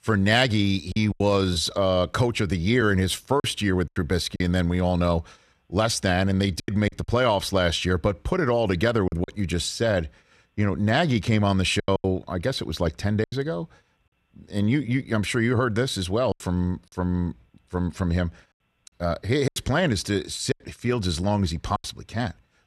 for Nagy, he was uh, coach of the year in his first year with Trubisky, and then we all know less than. And they did make the playoffs last year, but put it all together with what you just said, you know, Nagy came on the show, I guess it was like 10 days ago and you you i'm sure you heard this as well from from from from him uh his plan is to sit fields as long as he possibly can